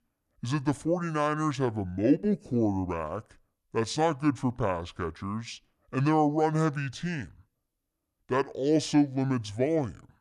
is that the 49ers have a mobile quarterback that's not good for pass catchers, and they're a run heavy team. That also limits volume.